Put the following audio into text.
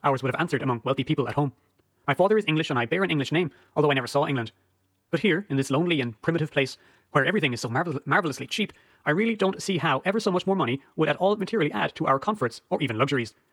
ours would have answered among wealthy people at home. My father is English and I bear an English name, although I never saw England. But here, in this lonely and primitive place, where everything is so marve- marvellously cheap, I really don't see how ever so much more money would at all materially add to our comforts or even luxuries.